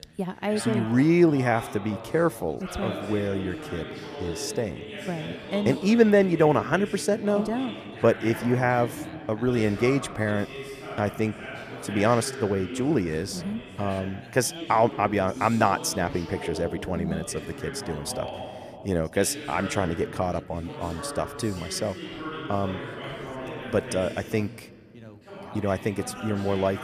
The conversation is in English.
yeah i so agree so you really have to be careful That's right. of where your kid is staying right and, and even then you don't 100% know you don't but if you have a really engaged parent i think to be honest the way julie is because mm-hmm. um, I'll, I'll be honest, i'm not snapping pictures every 20 mm-hmm. minutes of the kids doing stuff you know because i'm trying to get caught up on on stuff too myself um, but uh, i think you know i think it's you're more